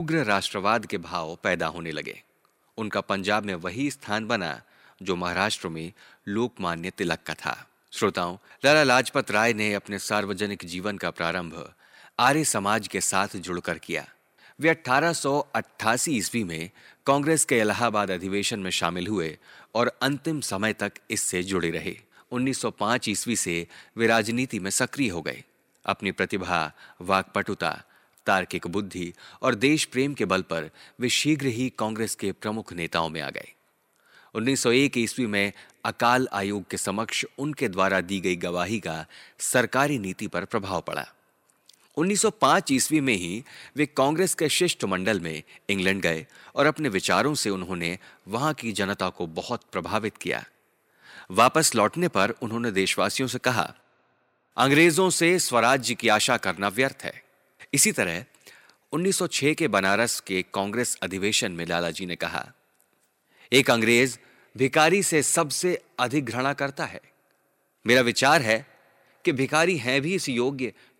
राष्ट्रवाद के भाव पैदा होने लगे उनका पंजाब में वही स्थान बना जो महाराष्ट्र में लोकमान्य तिलक का था श्रोताओं दादा लाजपत राय ने अपने सार्वजनिक जीवन का प्रारंभ आर्य समाज के साथ जुड़कर किया वे 1888 ईस्वी में कांग्रेस के इलाहाबाद अधिवेशन में शामिल हुए और अंतिम समय तक इससे जुड़े रहे 1905 ईस्वी से वे राजनीति में सक्रिय हो गए अपनी प्रतिभा वाक्पटुता बुद्धि और देश प्रेम के बल पर वे शीघ्र ही कांग्रेस के प्रमुख नेताओं में आ गए 1901 सौ ईस्वी में अकाल आयोग के समक्ष उनके द्वारा दी गई गवाही का सरकारी नीति पर प्रभाव पड़ा 1905 सौ ईस्वी में ही वे कांग्रेस के शिष्टमंडल में इंग्लैंड गए और अपने विचारों से उन्होंने वहां की जनता को बहुत प्रभावित किया वापस लौटने पर उन्होंने देशवासियों से कहा अंग्रेजों से स्वराज्य की आशा करना व्यर्थ है इसी तरह 1906 के बनारस के कांग्रेस अधिवेशन में लाला जी ने कहा एक अंग्रेज भिखारी से सबसे अधिक घृणा करता है मेरा विचार है कि भिखारी है भी इस योग्य